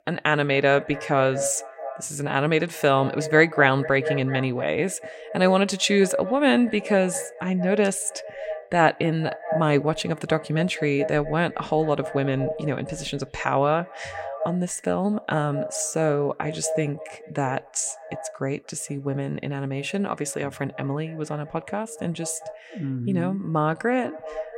an animator because this is an animated film it was very groundbreaking in many ways and i wanted to choose a woman because i noticed that in my watching of the documentary there weren't a whole lot of women you know in positions of power on this film. Um, so I just think that it's great to see women in animation. Obviously, our friend Emily was on a podcast and just, mm-hmm. you know, Margaret,